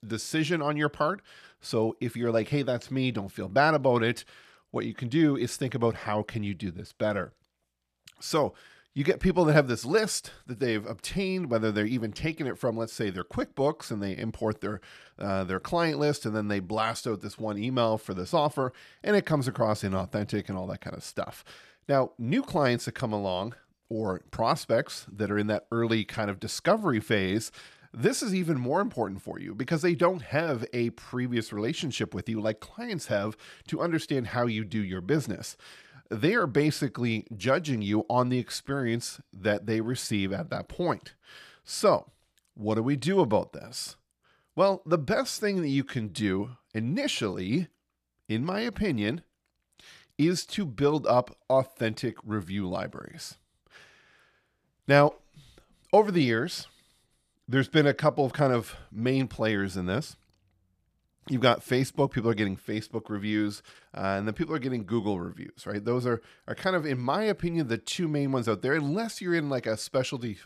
decision on your part, so if you're like, "Hey, that's me," don't feel bad about it. What you can do is think about how can you do this better. So, you get people that have this list that they've obtained, whether they're even taking it from, let's say, their QuickBooks, and they import their uh, their client list, and then they blast out this one email for this offer, and it comes across inauthentic and all that kind of stuff. Now, new clients that come along or prospects that are in that early kind of discovery phase. This is even more important for you because they don't have a previous relationship with you like clients have to understand how you do your business. They are basically judging you on the experience that they receive at that point. So, what do we do about this? Well, the best thing that you can do initially, in my opinion, is to build up authentic review libraries. Now, over the years, there's been a couple of kind of main players in this you've got facebook people are getting facebook reviews uh, and then people are getting google reviews right those are, are kind of in my opinion the two main ones out there unless you're in like a specialty